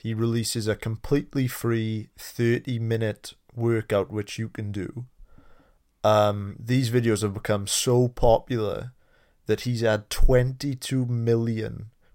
releases a completely free 30 minute workout, which you can do. Um, these videos have become so popular that he's had 22 million